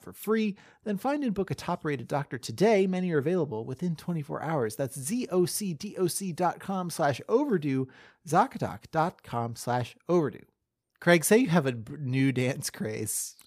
for free, then find and book a top rated doctor today. Many are available within 24 hours. That's z o c d o c.com slash overdue. ZocDoc.com slash overdue. Craig, say you have a b- new dance craze.